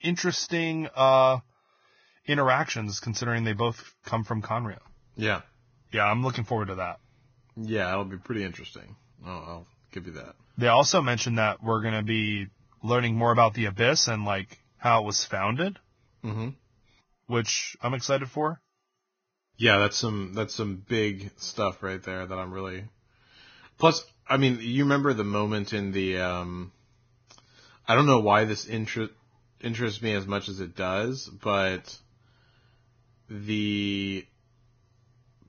interesting uh, interactions, considering they both come from Conria. Yeah, yeah, I'm looking forward to that. Yeah, it'll be pretty interesting. Oh, I'll give you that. They also mentioned that we're going to be learning more about the Abyss and like how it was founded, mm-hmm. which I'm excited for yeah that's some that's some big stuff right there that i'm really plus i mean you remember the moment in the um i don't know why this interests interest me as much as it does but the